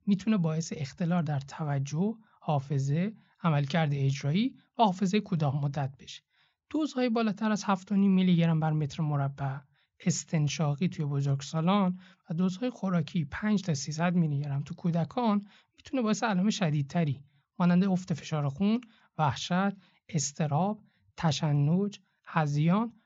میتونه باعث اختلال در توجه، حافظه، عملکرد اجرایی و حافظه کوتاه مدت بشه. دوزهای بالاتر از 7.5 میلی گرم بر متر مربع استنشاقی توی بزرگ سالان و دوزهای خوراکی 5 تا 300 میلی گرم تو کودکان میتونه باعث علائم شدیدتری مانند افت فشار خون، وحشت، استراب، تشنج، هزیان